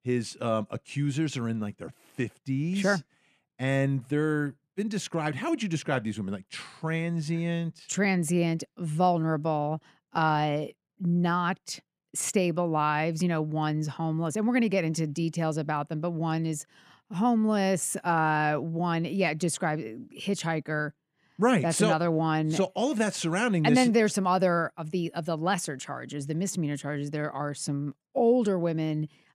His um, accusers are in, like, their 50s. Sure. And they're been described how would you describe these women like transient transient vulnerable uh not stable lives you know ones homeless and we're going to get into details about them but one is homeless uh one yeah describe hitchhiker right that's so, another one so all of that surrounding. This and then is, there's some other of the of the lesser charges the misdemeanor charges there are some older women